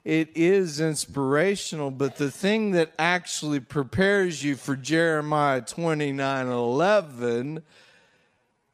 it is inspirational but the thing that actually prepares you for jeremiah 29 11